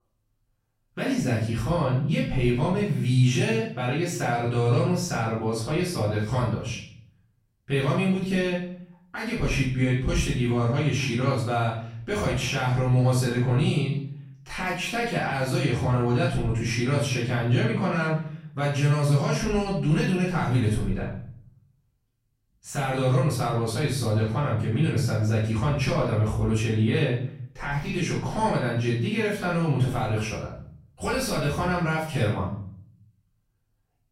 ولی زکی خان یه پیغام ویژه برای سرداران و سربازهای صادق خان داشت پیغام این بود که اگه پاشید بیاید پشت دیوارهای شیراز و بخواید شهر رو محاصره کنید تک تک اعضای خانوادتون رو تو شیراز شکنجه میکنم و جنازه هاشون رو دونه دونه تحویلتون میدم سرداران و سربازهای ساده خانم که میدونستن زکی خان چه آدم خلوچلیه تهدیدش رو کاملا جدی گرفتن و متفرق شدن خود ساده خانم رفت کرمان